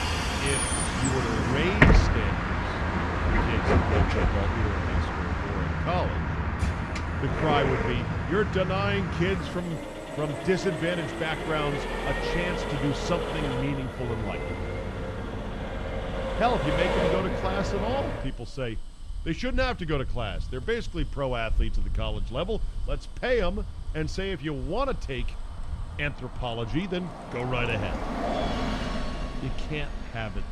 if you were to raise standards for kids to play football either in high school or in college, the cry would be you're denying kids from, from disadvantaged backgrounds a chance to do something meaningful in life. Hell, if you make them go to class at all, people say they shouldn't have to go to class. They're basically pro athletes at the college level. Let's pay them and say, if you want to take anthropology, then go right ahead. You can't have it